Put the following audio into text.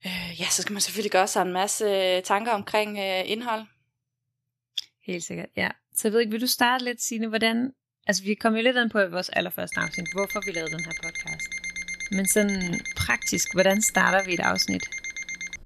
ja, så skal man selvfølgelig også have en masse tanker omkring øh, indhold. Helt sikkert, ja. Så ved jeg ved ikke, vil du starte lidt, Signe, hvordan... Altså vi kommer jo lidt ind på vores allerførste afsnit, hvorfor vi lavede den her podcast, men sådan praktisk, hvordan starter vi et afsnit?